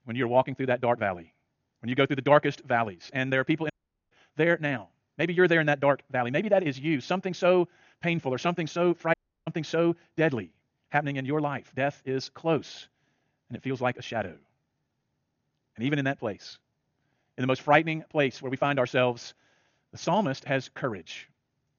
when you're walking through that dark valley, when you go through the darkest valleys, and there are people in there now, maybe you're there in that dark valley. Maybe that is you, something so painful or something so frightening, something so deadly happening in your life. Death is close and it feels like a shadow. And even in that place, in the most frightening place where we find ourselves, the psalmist has courage.